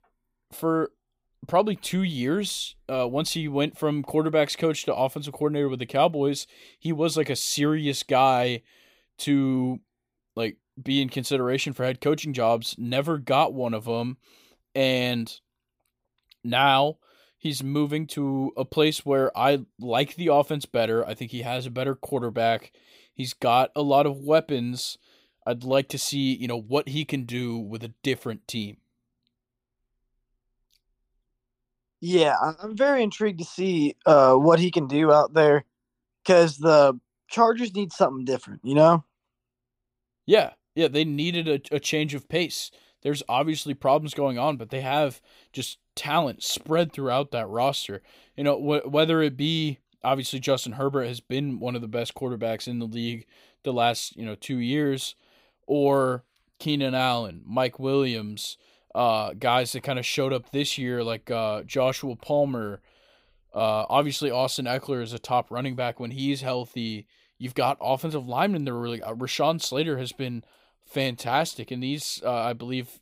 for probably two years uh, once he went from quarterbacks coach to offensive coordinator with the cowboys he was like a serious guy to like be in consideration for head coaching jobs never got one of them and now he's moving to a place where i like the offense better i think he has a better quarterback he's got a lot of weapons i'd like to see you know what he can do with a different team yeah i'm very intrigued to see uh, what he can do out there because the chargers need something different you know yeah yeah they needed a, a change of pace there's obviously problems going on but they have just talent spread throughout that roster you know wh- whether it be obviously justin herbert has been one of the best quarterbacks in the league the last you know two years or keenan allen mike williams uh, guys that kind of showed up this year, like uh, Joshua Palmer. Uh, obviously, Austin Eckler is a top running back when he's healthy. You've got offensive linemen that are really. Uh, Rashawn Slater has been fantastic in these, uh, I believe,